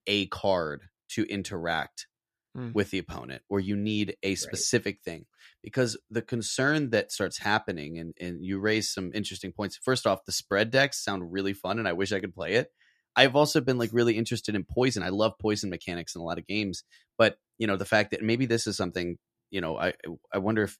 a card to interact mm. with the opponent or you need a specific right. thing because the concern that starts happening and, and you raise some interesting points first off the spread decks sound really fun and i wish i could play it i've also been like really interested in poison i love poison mechanics in a lot of games but you know the fact that maybe this is something you know i I wonder if